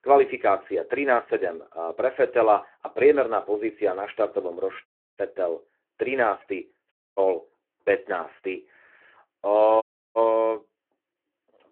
Kvalifikácia 13-7 uh, pre Fetela a priemerná pozícia na štartovom rošte Fetel 13, strol 15. Uh,